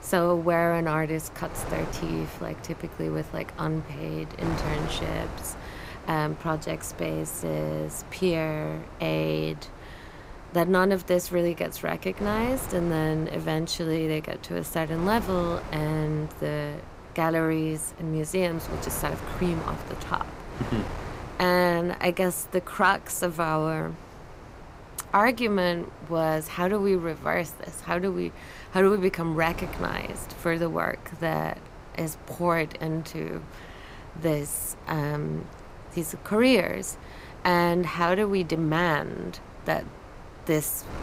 So where an artist cuts their teeth, like typically with like unpaid internships, um, project spaces, peer aid, that none of this really gets recognized, and then eventually they get to a certain level, and the galleries and museums will just sort of cream off the top. and I guess the crux of our Argument was how do we reverse this how do we how do we become recognized for the work that is poured into this um, these careers and how do we demand that this